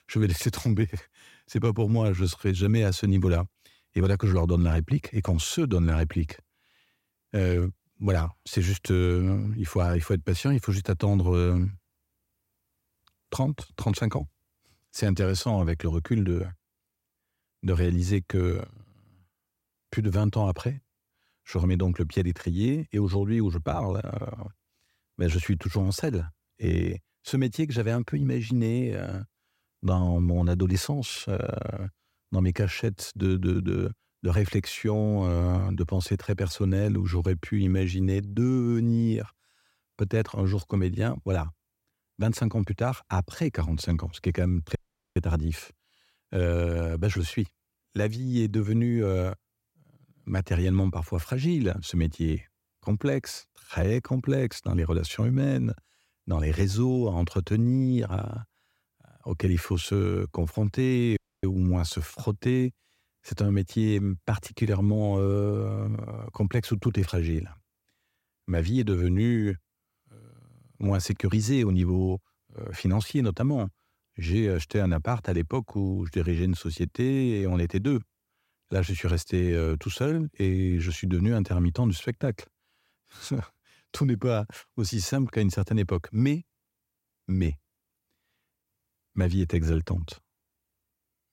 je vais laisser tomber c'est pas pour moi je serai jamais à ce niveau là et voilà que je leur donne la réplique et qu'on se donne la réplique euh, voilà c'est juste euh, il faut il faut être patient il faut juste attendre euh, 30 35 ans c'est intéressant avec le recul de de réaliser que plus de 20 ans après, je remets donc le pied à l'étrier. Et aujourd'hui, où je parle, euh, ben je suis toujours en selle. Et ce métier que j'avais un peu imaginé euh, dans mon adolescence, euh, dans mes cachettes de, de, de, de réflexion, euh, de pensée très personnelle, où j'aurais pu imaginer devenir peut-être un jour comédien, voilà, 25 ans plus tard, après 45 ans, ce qui est quand même très tardif, euh, ben je le suis. La vie est devenue. Euh, Matériellement parfois fragile, ce métier complexe, très complexe dans les relations humaines, dans les réseaux à entretenir, à, auxquels il faut se confronter ou moins se frotter, c'est un métier particulièrement euh, complexe où tout est fragile. Ma vie est devenue euh, moins sécurisée au niveau euh, financier notamment. J'ai acheté un appart à l'époque où je dirigeais une société et on était deux. Là, je suis resté tout seul et je suis devenu intermittent du spectacle. tout n'est pas aussi simple qu'à une certaine époque, mais mais ma vie est exaltante.